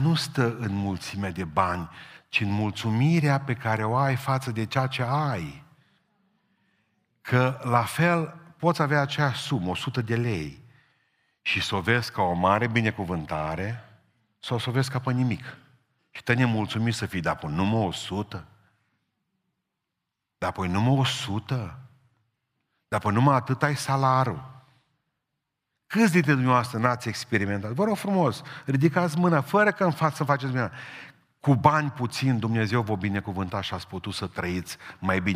nu stă în mulțime de bani, ci în mulțumirea pe care o ai față de ceea ce ai. Că la fel poți avea acea sumă, 100 de lei, și să o vezi ca o mare binecuvântare, sau să o vezi ca pe nimic. Și te nemulțumit să fii, dar apoi numai 100? Dar apoi numai 100? Dar numai atât ai salarul? Câți dintre dumneavoastră n-ați experimentat? Vă rog frumos, ridicați mâna, fără că în față să faceți mâna. Cu bani puțin, Dumnezeu vă binecuvânta și ați putut să trăiți mai